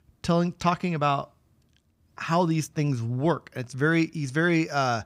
telling talking about how these things work. It's very he's very uh,